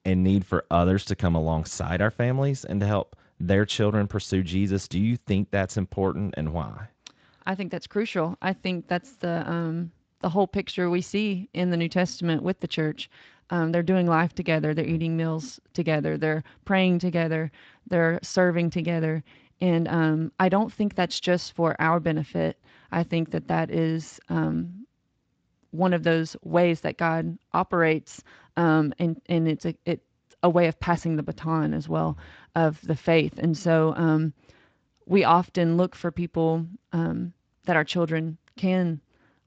and need for others to come alongside our families and to help their children pursue Jesus. Do you think that's important, and why? I think that's crucial. I think that's the um, the whole picture we see in the New Testament with the church. Um, they're doing life together. They're eating meals together. They're praying together. They're serving together. And um, I don't think that's just for our benefit. I think that that is. Um, one of those ways that God operates um, and and it's a it's a way of passing the baton as well of the faith, and so um, we often look for people um, that our children can